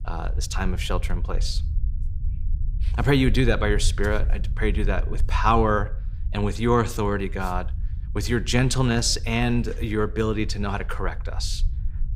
this time of shelter in place. I pray you would do that by your spirit. I pray you do that with power and with your authority, God, with your gentleness and your ability to know how to correct us.